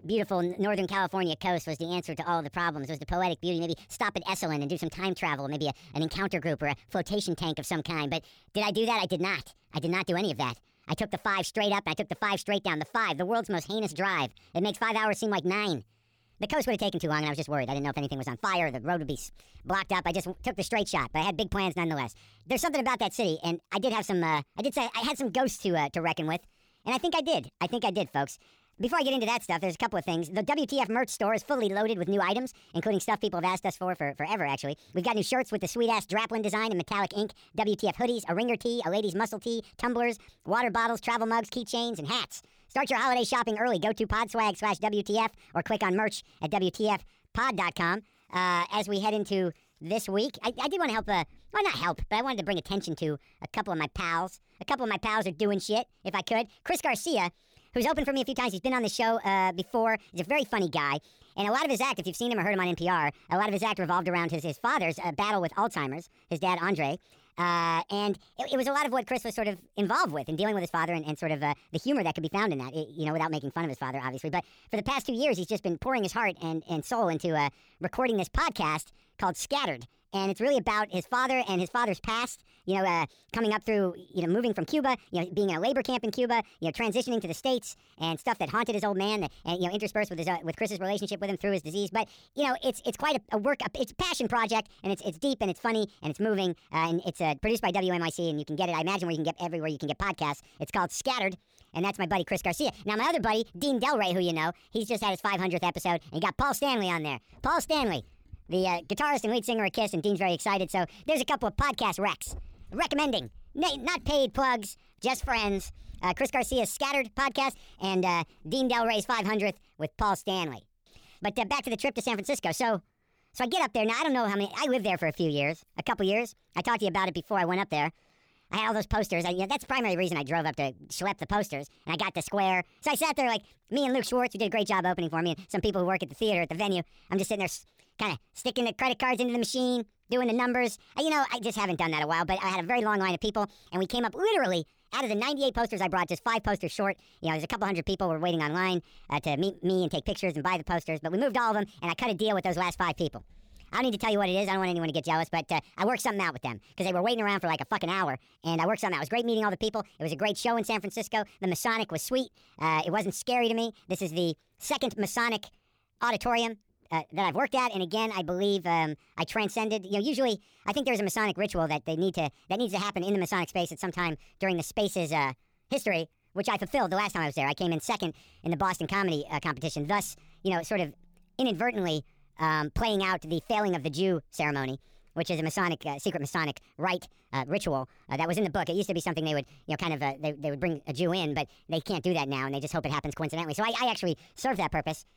beautiful Northern California coast was the answer to all the problems, was the poetic beauty. Maybe stop at Esalen and do some time travel, maybe a, an encounter group or a flotation tank of some kind. But did I do that? I did not. I did not do any of that. I took the five straight up, and I took the five straight down. The five, the world's most heinous drive. It makes five hours seem like nine. The coast would have taken too long, and I was just worried. I didn't know if anything was on fire, or the road would be blocked up. I just took the straight shot, but I had big plans nonetheless. There's something about that city, and I did have some. Uh, I did say I had some ghosts to uh, to reckon with, and I think I did. I think I did, folks. Before I get into that stuff, there's a couple of things. The WTF merch store is fully loaded with new items, including stuff people have asked us for for forever. Actually, we've got new shirts with the sweet ass Draplin design and metallic ink. WTF hoodies, a ringer tee, a ladies muscle tee, tumblers, water bottles, travel mugs, keychains, and hats. Start your holiday shopping early. Go to Podswag slash WTF or click on Merch at WTFPod.com. Uh, as we head into this week, I, I did want to help. Uh, well, not help, but I wanted to bring attention to a couple of my pals. A couple of my pals are doing shit. If I could, Chris Garcia, who's opened for me a few times, he's been on the show uh, before. He's a very funny guy, and a lot of his act, if you've seen him or heard him on NPR, a lot of his act revolved around his his father's uh, battle with Alzheimer's. His dad, Andre uh and it, it was a lot of what chris was sort of involved with in dealing with his father and, and sort of uh, the humor that could be found in that it, you know without making fun of his father obviously but for the past 2 years he's just been pouring his heart and and soul into uh recording this podcast called scattered and it's really about his father and his father's past you know uh Coming up through, you know, moving from Cuba, you know, being in a labor camp in Cuba, you know, transitioning to the states, and stuff that haunted his old man, that, and you know, interspersed with his uh, with Chris's relationship with him through his disease. But you know, it's it's quite a, a work, a it's passion project, and it's it's deep, and it's funny, and it's moving, uh, and it's uh, produced by WMIC, and you can get it. I imagine where you can get everywhere you can get podcasts. It's called Scattered. And that's my buddy Chris Garcia. Now, my other buddy, Dean Delray, who you know, he's just had his 500th episode and he got Paul Stanley on there. Paul Stanley, the uh, guitarist and lead singer of Kiss, and Dean's very excited. So there's a couple of podcast wrecks recommending, not paid plugs, just friends. Uh, Chris Garcia's scattered podcast and uh, Dean Delray's 500th with Paul Stanley. But uh, back to the trip to San Francisco. So so I get up there. Now, I don't know how many, I lived there for a few years, a couple years. I talked to you about it before I went up there. I had all those posters. I, you know, that's the primary reason I drove up to schlep the posters and I got to Square. So I sat there, like me and Luke Schwartz, who did a great job opening for me, and some people who work at the theater at the venue. I'm just sitting there s- kind of sticking the credit cards into the machine. Doing the numbers, uh, you know, I just haven't done that a while. But I had a very long line of people, and we came up literally out of the ninety-eight posters I brought, just five posters short. You know, there's a couple hundred people were waiting online uh, to meet me and take pictures and buy the posters. But we moved all of them, and I cut a deal with those last five people. I don't need to tell you what it is. I don't want anyone to get jealous, but uh, I worked something out with them because they were waiting around for like a fucking hour. And I worked some out. It was great meeting all the people. It was a great show in San Francisco. The Masonic was sweet. Uh, it wasn't scary to me. This is the second Masonic auditorium uh, that I've worked at. And again, I believe um, I transcended. You know, usually, I think there is a Masonic ritual that they need to that needs to happen in the Masonic space at some time during the space's uh, history, which I fulfilled the last time I was there. I came in second. In the Boston comedy uh, competition, thus, you know, sort of inadvertently um, playing out the failing of the Jew ceremony, which is a Masonic uh, secret Masonic rite uh, ritual uh, that was in the book. It used to be something they would, you know, kind of uh, they they would bring a Jew in, but they can't do that now, and they just hope it happens coincidentally. So I, I actually served that purpose